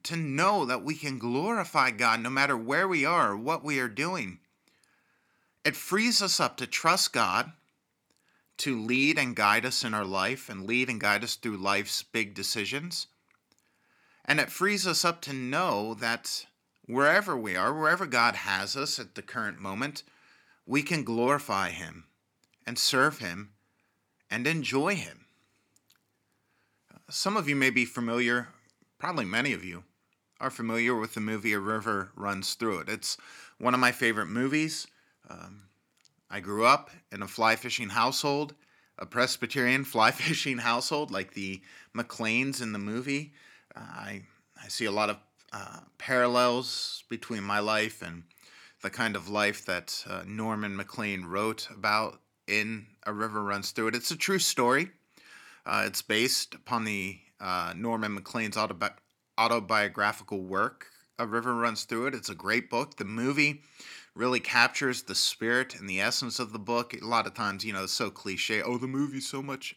to know that we can glorify God no matter where we are or what we are doing. It frees us up to trust God to lead and guide us in our life and lead and guide us through life's big decisions. And it frees us up to know that wherever we are, wherever God has us at the current moment, we can glorify Him and serve Him and enjoy Him. Some of you may be familiar, probably many of you are familiar with the movie A River Runs Through It. It's one of my favorite movies. Um, I grew up in a fly fishing household, a Presbyterian fly fishing household, like the McLean's in the movie. Uh, I, I see a lot of uh, parallels between my life and the kind of life that uh, Norman McLean wrote about in A River Runs Through It. It's a true story. Uh, it's based upon the uh, norman mclean's autobi- autobiographical work a river runs through it it's a great book the movie really captures the spirit and the essence of the book a lot of times you know it's so cliche oh the movie's so much